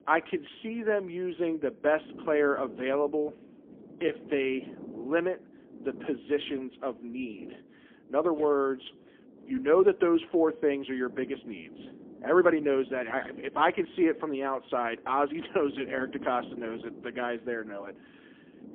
i could see them using the best player available if they limit the positions of need. in other yes. words, you know that those four things are your biggest needs. everybody knows that. I, if i can see it from the outside, ozzy knows it, eric dacosta knows it, the guys there know it.